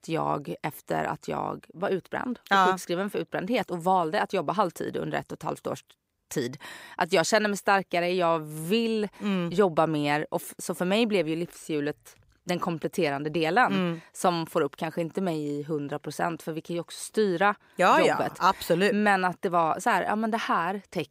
jag efter att jag var utbränd och ja. för utbrändhet och valde att jobba halvtid under ett och ett halvt år Tid. Att jag känner mig starkare, jag vill mm. jobba mer. Och f- så för mig blev ju livshjulet den kompletterande delen. Mm. Som får upp kanske inte mig i 100 procent för vi kan ju också styra ja, jobbet. Ja, absolut. Men att det var så här, ja men det här